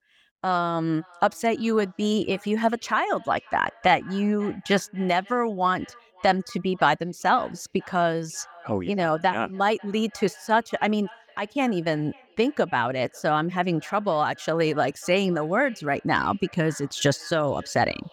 um upset you would be if you have a child like that that you just never want them to be by themselves because oh, yeah, you know that yeah. might lead to such i mean i can't even think about it so i'm having trouble actually like saying the words right now because it's just so upsetting